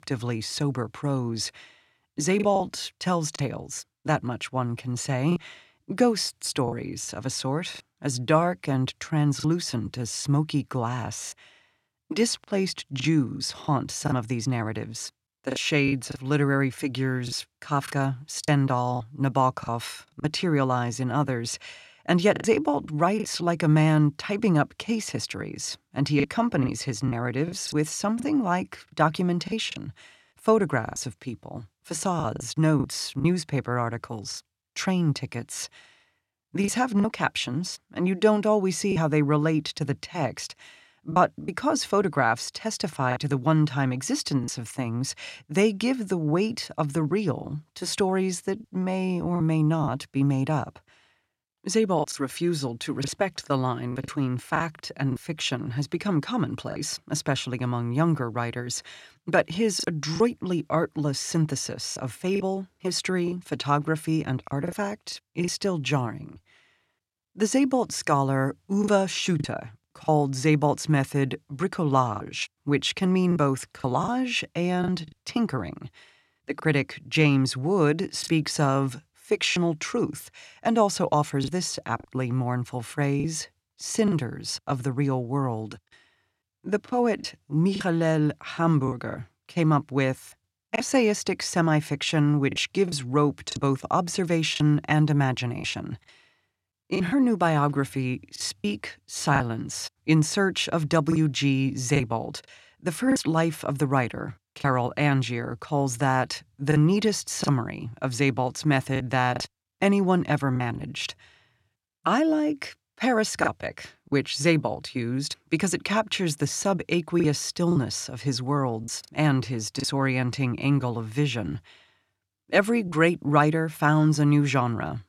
sober prose. Zabalt tells tales, that much one can say. Ghost stories of a sort, as dark and translucent as smoky glass. Displaced Jews haunt some of these narratives. The shades of literary figures, Kafka, Stendhal, Nabokov, materialize in others, and yet Zabalt writes like a man typing up case histories, and he accompanies his narratives with something like documentation photographs of people, facades, notes, newspaper articles, train tickets. These have no captions, and you don't always see how they relate to the text. But because photographs testify to the one time existence of things, they give the weight of the real to stories that may or may not be made up. Zabalt's refusal to respect the line between fact and fiction has become commonplace, especially among younger writers, but his adroitly artless synthesis of fable, history, photography, and artifact is still jarring. The Zabalt scholar Uva Schuta. Called Zabalt's method bricolage, which can mean both collage and tinkering. The critic James Wood speaks of fictional truth and also offers this aptly mournful phrase cinders of the real world. The poet Michelel Hamburger came up with essayistic semi fiction which gives rope to both observation and imagination. In her new biography, Speak Silence, in Search of W.G. Zabalt, the first life of the writer, Carol Angier, calls that the neatest summary of Zabalt's method that anyone ever managed. I like Periscopic, which Zabalt used, because it captures the subaqueous stillness of his worlds and his disorienting angle of vision. Every great writer founds a new genre,